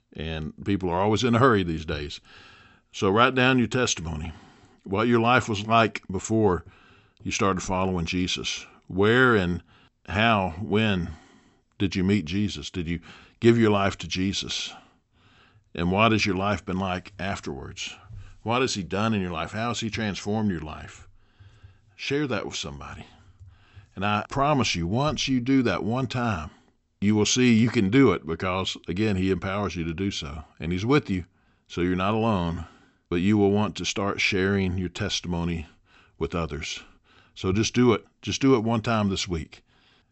and people are always in a hurry these days. So, write down your testimony what your life was like before you started following Jesus. Where and how, when did you meet Jesus? Did you give your life to Jesus? And what has your life been like afterwards? What has He done in your life? How has He transformed your life? Share that with somebody and i promise you once you do that one time you will see you can do it because again he empowers you to do so and he's with you so you're not alone but you will want to start sharing your testimony with others so just do it just do it one time this week